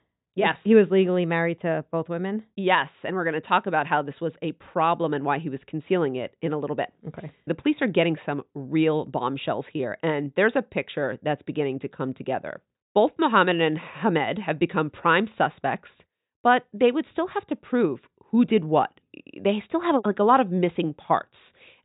yes he was legally married to both women yes and we're going to talk about how this was a problem and why he was concealing it in a little bit okay the police are getting some real bombshells here and there's a picture that's beginning to come together both mohammed and hamed have become prime suspects but they would still have to prove who did what they still have like a lot of missing parts